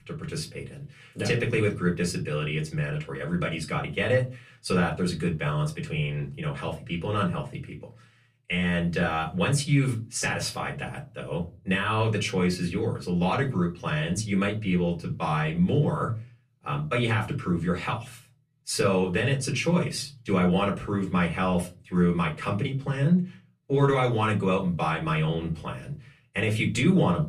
to participate in. Yeah. Typically, with group disability, it's mandatory. Everybody's got to get it so that there's a good balance between you know, healthy people and unhealthy people. And uh, once you've satisfied that, though, now the choice is yours. A lot of group plans, you might be able to buy more, um, but you have to prove your health. So then it's a choice. Do I want to prove my health through my company plan or do I want to go out and buy my own plan? And if you do want to